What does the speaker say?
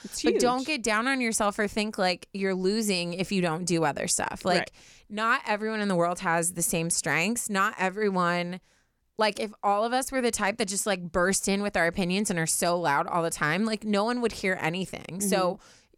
know. But don't get down on yourself or think like you're losing if you don't do other stuff. Like, not everyone in the world has the same strengths. Not everyone like if all of us were the type that just like burst in with our opinions and are so loud all the time, like no one would hear anything. So. Mm